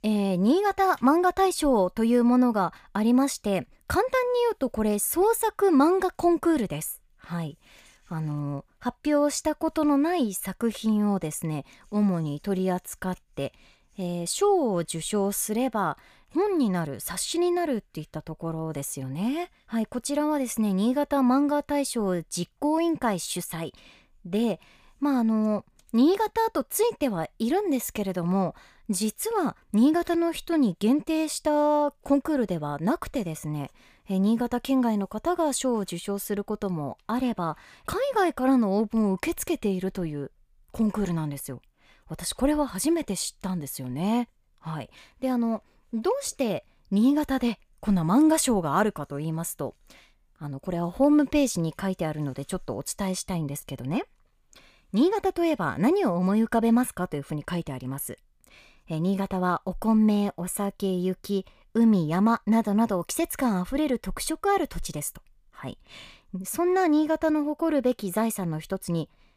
えー、新潟漫画大賞というものがありまして簡単に言うとこれ創作漫画コンクールですはい、あの発表したことのない作品をですね主に取り扱ってえー、賞を受賞すれば本になる冊子になるっていったところですよねはいこちらはですね新潟漫画大賞実行委員会主催でまああの新潟とついてはいるんですけれども実は新潟の人に限定したコンクールではなくてですね、えー、新潟県外の方が賞を受賞することもあれば海外からの応募を受け付けているというコンクールなんですよ。私これは初めて知ったんですよ、ねはい、であのどうして新潟でこんな漫画賞があるかといいますとあのこれはホームページに書いてあるのでちょっとお伝えしたいんですけどね新潟といえば何を思い浮かべますかというふうに書いてありますえ新潟はお米お酒雪海山などなど季節感あふれる特色ある土地ですと、はい、そんな新潟の誇るべき財産の一つに